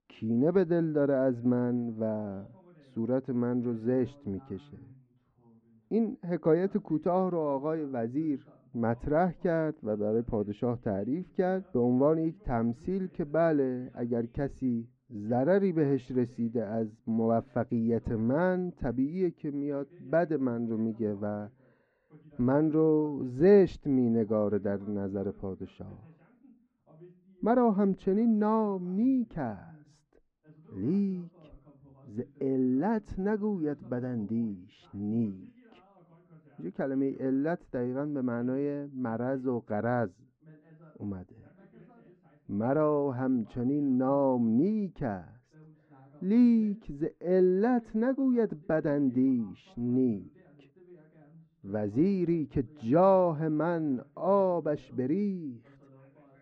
کینه به دل داره از من و صورت من رو زشت میکشه این حکایت کوتاه رو آقای وزیر مطرح کرد و برای پادشاه تعریف کرد به عنوان یک تمثیل که بله اگر کسی ضرری بهش رسیده از موفقیت من طبیعیه که میاد بد من رو میگه و من رو زشت می در نظر پادشاه مرا همچنین نام نیک است لیک ز علت نگوید بدندیش نیک اینجا کلمه علت دقیقا به معنای مرض و قرض اومده مرا همچنین نام نیک است لیک ز علت نگوید بدندیش نیک وزیری که جاه من آبش بریخت